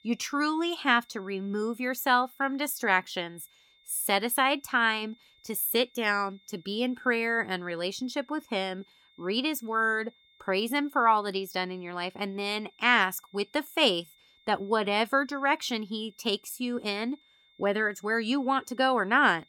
you truly have to remove yourself from distractions set aside time to sit down to be in prayer and relationship with him read his word Praise him for all that he's done in your life, and then ask with the faith that whatever direction he takes you in, whether it's where you want to go or not,